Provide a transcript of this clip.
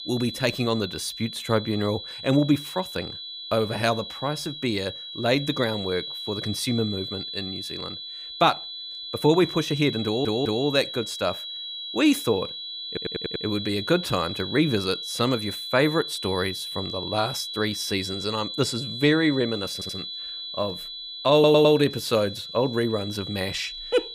we'll be taking on the disputes tribunal, and we'll be frothing. Over how the price of beer laid the groundwork for the consumer movement in New Zealand. But before we push ahead into all that good stuff, we thought it would be a good time to revisit some of your favourite stories from the last three seasons. And I'm, this is very reminiscent of old episodes, old reruns of MASH,